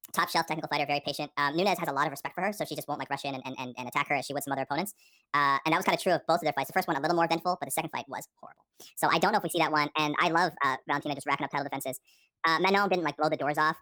top shelf technical fighter, very patient. Um, Nunez has a lot of respect for her, so she just won't like rush in and and and, and attack her as she would some other opponents. Uh, and that was kind of true of both of their fights. The first one a little more eventful, but the second fight was horrible. So I don't know if we see that one. And I love uh Valentina just racking up title defenses uh manon didn't like blow the doors off